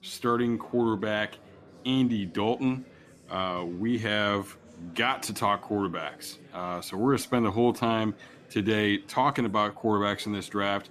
starting quarterback Andy Dalton, uh, we have got to talk quarterbacks. Uh, so we're going to spend the whole time today talking about quarterbacks in this draft